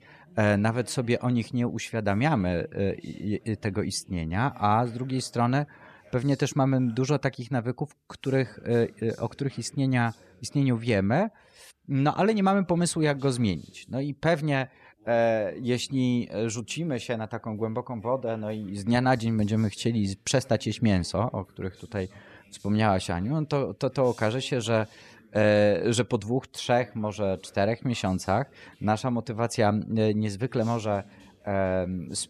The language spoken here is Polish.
nawet sobie o nich nie uświadamiamy tego istnienia, a z drugiej strony. Pewnie też mamy dużo takich nawyków, których, o których istnienia, istnieniu wiemy, no, ale nie mamy pomysłu, jak go zmienić. No i pewnie, e, jeśli rzucimy się na taką głęboką wodę, no i z dnia na dzień będziemy chcieli przestać jeść mięso, o których tutaj wspomniałaś, Aniu, to to, to okaże się, że, e, że po dwóch, trzech, może czterech miesiącach, nasza motywacja niezwykle może